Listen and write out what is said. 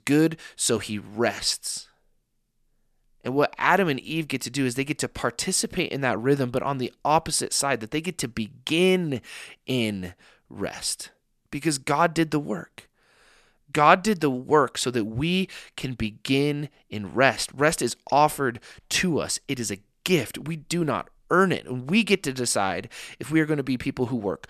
good, so he rests. And what Adam and Eve get to do is they get to participate in that rhythm, but on the opposite side, that they get to begin in rest because God did the work. God did the work so that we can begin in rest. Rest is offered to us, it is a gift. We do not Earn it. And we get to decide if we are going to be people who work